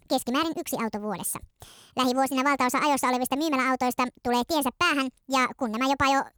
keskimäärin yksi auto vuodessa. Lähivuosina valtaosa ajossa olevista myymäläautoista tulee tiensä päähän, ja kun nämä jopa jo